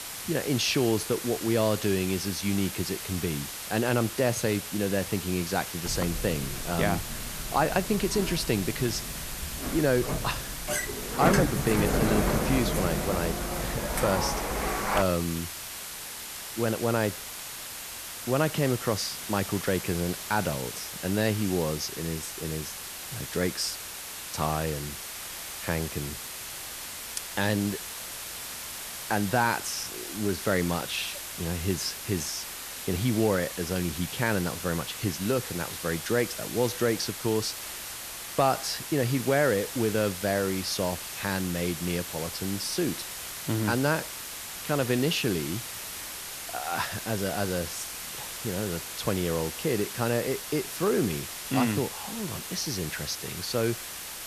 you know, ensures that what we are doing is as unique as it can be. And, and I'm dare say, you know, they're thinking exactly the same thing. Um, yeah. I, I think it's interesting because, you know, I remember being a, a little confused when I, when I first, um, when, when I, when I came across Michael Drake as an adult and there he was in his, in his, you know, Drake's tie and Hank and, and, and that was very much you know his his you know he wore it as only he can and that was very much his look and that was very drake's that was drake's of course but you know he'd wear it with a very soft handmade neapolitan suit mm-hmm. and that kind of initially uh, as a as a you know as a 20 year old kid it kind of it, it threw me mm-hmm. i thought hold on this is interesting so